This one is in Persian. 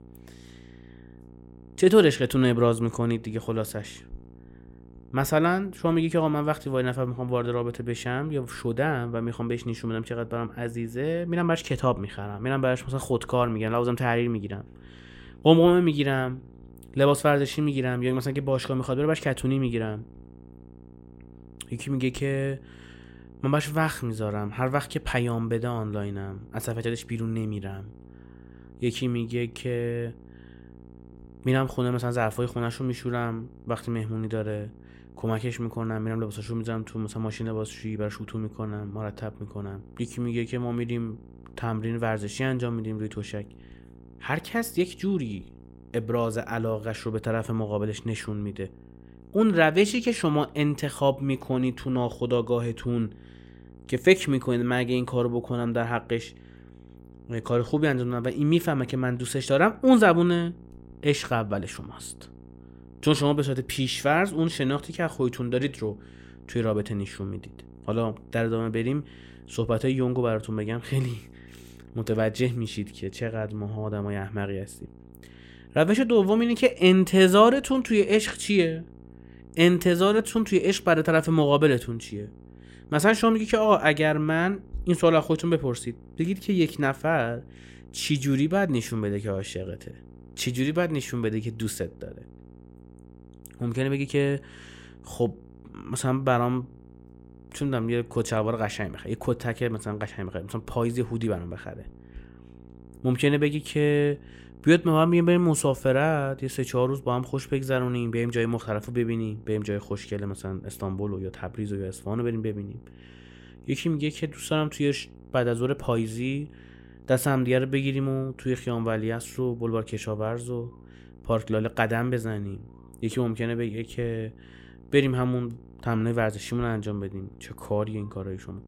چطور عشقتون رو ابراز میکنید دیگه خلاصش؟ مثلا شما میگی که آقا من وقتی وای نفر میخوام وارد رابطه بشم یا شدم و میخوام بهش نشون بدم چقدر برام عزیزه میرم برش کتاب میخرم میرم برش مثلا خودکار میگیرم لازم تحریر میگیرم قمقمه میگیرم لباس فردشی میگیرم یا مثلا که باشگاه میخواد بره براش کتونی میگیرم یکی میگه که من براش وقت میذارم هر وقت که پیام بده آنلاینم از صفحه بیرون نمیرم یکی میگه که میرم خونه مثلا ظرفای خونه‌شو میشورم وقتی مهمونی داره کمکش میکنم میرم لباساشو میذارم تو مثلا ماشین لباسشویی براش اوتو میکنم مرتب میکنم یکی میگه که ما میریم تمرین ورزشی انجام میدیم روی توشک هر یک جوری ابراز علاقش رو به طرف مقابلش نشون میده اون روشی که شما انتخاب میکنی تو ناخداگاهتون که فکر میکنید مگه این کارو بکنم در حقش کار خوبی انجام و این میفهمه که من دوستش دارم اون زبونه عشق اول شماست چون شما به صورت پیشفرض اون شناختی که از خودتون دارید رو توی رابطه نشون میدید حالا در ادامه بریم صحبت های یونگو براتون بگم خیلی متوجه میشید که چقدر ماها آدم های احمقی هستیم روش دوم اینه که انتظارتون توی عشق چیه؟ انتظارتون توی عشق برای طرف مقابلتون چیه؟ مثلا شما میگی که آقا اگر من این سوال خودتون بپرسید بگید که یک نفر چی جوری باید نشون بده که عاشقته؟ چی نشون بده که دوستت داره؟ ممکنه بگی که خب مثلا برام چون دارم یه کچهوار قشنگ بخره یه کتک مثلا قشنگ بخره مثلا پایزی هودی برام بخره ممکنه بگی که بیاد ما هم بریم مسافرت یه سه چهار روز با هم خوش بگذرونیم بریم جای مختلفو ببینیم بریم جای خوشگله مثلا استانبول و یا تبریز و یا اصفهانو بریم ببینیم یکی میگه که دوست دارم توی بعد از دور پایزی دست هم دیگه رو بگیریم و توی خیام ولیعصر و بلوار کشاورز و پارک لاله قدم بزنیم یکی ممکنه بگه که بریم همون ورزشی ورزشیمون انجام بدیم چه کاری این کارای شما